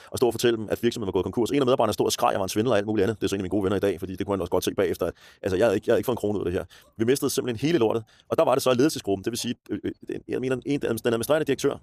og stod og fortælle dem, at virksomheden var gået konkurs. En af medarbejderne stod og skreg og var en svindel og alt muligt andet. Det er så en af mine gode venner i dag, fordi det kunne han også godt se bagefter, at altså, jeg, havde ikke, jeg havde ikke fået en krone ud af det her. Vi mistede simpelthen hele lortet. Og der var det så ledelsesgruppen, det vil sige den, jeg mener, den administrerende direktør,